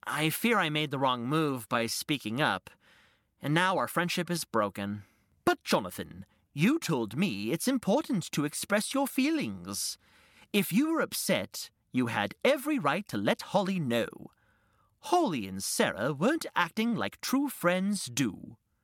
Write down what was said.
I fear I made the wrong move by speaking up, and now our friendship is broken. But, Jonathan, you told me it's important to express your feelings. If you were upset, you had every right to let Holly know. Holly and Sarah weren't acting like true friends do.